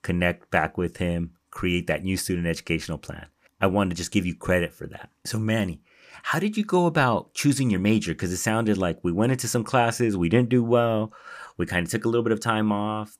connect back with him, create that new student educational plan, I want to just give you credit for that. So, Manny, how did you go about choosing your major cuz it sounded like we went into some classes we didn't do well. We kind of took a little bit of time off,